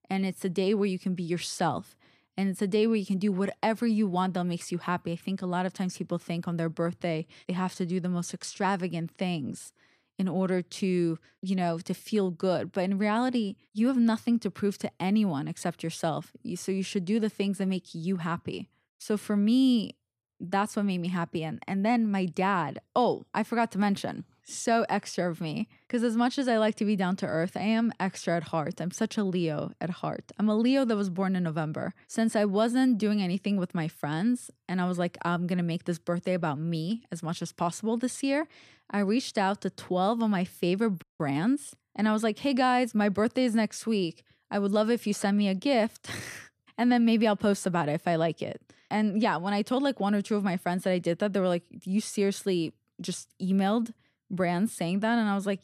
And it's a day where you can be yourself. And it's a day where you can do whatever you want that makes you happy. I think a lot of times people think on their birthday, they have to do the most extravagant things in order to, you know, to feel good. But in reality, you have nothing to prove to anyone except yourself. So you should do the things that make you happy. So for me, that's what made me happy and and then my dad oh i forgot to mention so extra of me cuz as much as i like to be down to earth i am extra at heart i'm such a leo at heart i'm a leo that was born in november since i wasn't doing anything with my friends and i was like i'm going to make this birthday about me as much as possible this year i reached out to 12 of my favorite brands and i was like hey guys my birthday is next week i would love if you send me a gift And then maybe I'll post about it if I like it. And yeah, when I told like one or two of my friends that I did that, they were like, "You seriously just emailed brands saying that?" And I was like,